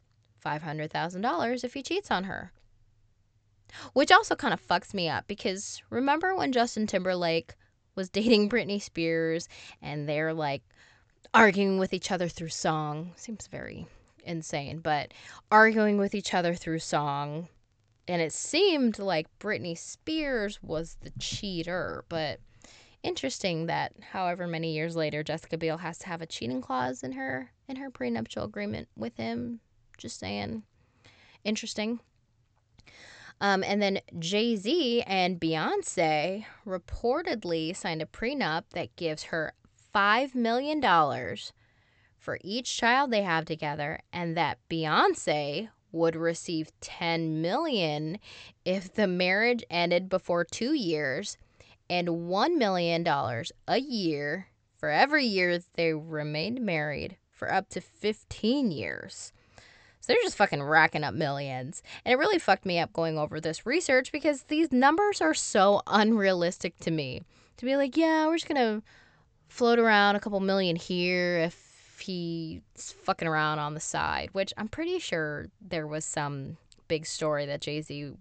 $500000 if he cheats on her which also kind of fucks me up because remember when Justin Timberlake was dating Britney Spears and they're like arguing with each other through song seems very insane but arguing with each other through song and it seemed like Britney Spears was the cheater but interesting that however many years later Jessica Biel has to have a cheating clause in her in her prenuptial agreement with him just saying interesting um, and then Jay-Z and Beyonce reportedly signed a prenup that gives her five million dollars for each child they have together and that Beyonce would receive 10 million if the marriage ended before two years and one million dollars a year for every year they remained married for up to 15 years. So they're just fucking racking up millions. And it really fucked me up going over this research because these numbers are so unrealistic to me. To be like, yeah, we're just going to float around a couple million here if he's fucking around on the side, which I'm pretty sure there was some big story that Jay-Z